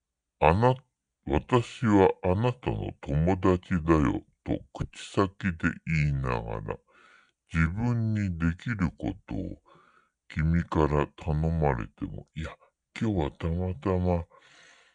あな、私はあなたの友達だよと口先で言いながら、自分にできることを君から頼まれても、いや、今日はたまたま